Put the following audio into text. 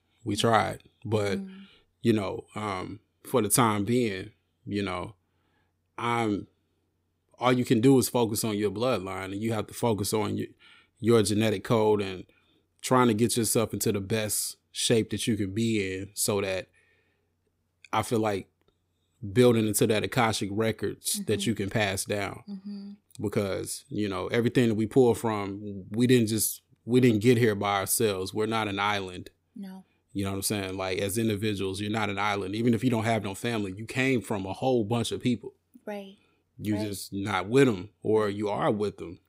tried but mm-hmm. You know, um, for the time being, you know, I'm all you can do is focus on your bloodline and you have to focus on y- your genetic code and trying to get yourself into the best shape that you can be in so that I feel like building into that Akashic records mm-hmm. that you can pass down. Mm-hmm. Because, you know, everything that we pull from, we didn't just, we didn't get here by ourselves. We're not an island. No. You know what I'm saying, like as individuals, you're not an island. Even if you don't have no family, you came from a whole bunch of people. Right. You're right. just not with them, or you are with them,